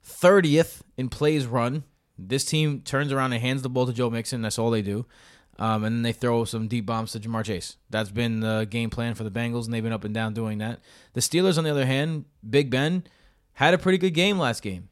thirtieth in plays run. This team turns around and hands the ball to Joe Mixon. That's all they do, um, and then they throw some deep bombs to Jamar Chase. That's been the game plan for the Bengals, and they've been up and down doing that. The Steelers, on the other hand, Big Ben had a pretty good game last game.